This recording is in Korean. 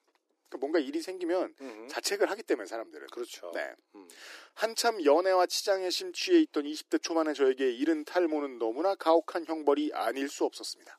뭔가 일이 생기면 음흠. 자책을 하기 때문에 사람들은 그렇죠. 네 음. 한참 연애와 치장에 심취해 있던 20대 초반의 저에게 일은 탈모는 너무나 가혹한 형벌이 아닐 수 없었습니다.